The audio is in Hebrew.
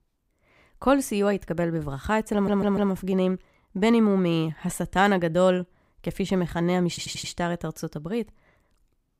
כל סיוע יתקבל בברכה אצל המפגינים, בין אם הוא מהשטן הגדול, כפי שמכנה המשטר את ארצות הברית,